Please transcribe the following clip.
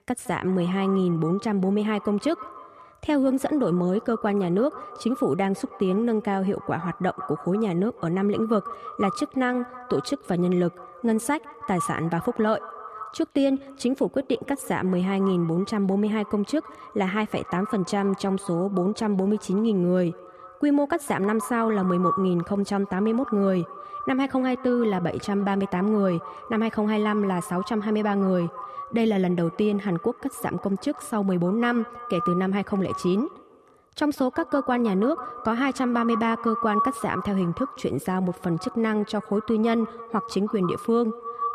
cắt giảm 12.442 công chức. Theo hướng dẫn đổi mới cơ quan nhà nước, chính phủ đang xúc tiến nâng cao hiệu quả hoạt động của khối nhà nước ở 5 lĩnh vực là chức năng, tổ chức và nhân lực, ngân sách, tài sản và phúc lợi. Trước tiên, chính phủ quyết định cắt giảm 12.442 công chức là 2,8% trong số 449.000 người. Quy mô cắt giảm năm sau là 11.081 người, năm 2024 là 738 người, năm 2025 là 623 người. Đây là lần đầu tiên Hàn Quốc cắt giảm công chức sau 14 năm kể từ năm 2009. Trong số các cơ quan nhà nước có 233 cơ quan cắt giảm theo hình thức chuyển giao một phần chức năng cho khối tư nhân hoặc chính quyền địa phương.